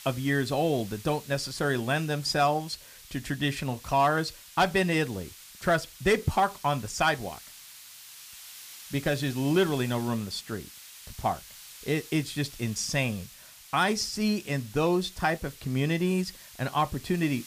of years old that don't necessarily lend themselves to traditional cars. I've been to Italy, trust they park on the sidewalk because there's literally no room in the street to park. It, it's just insane i see in those type of communities an opportunity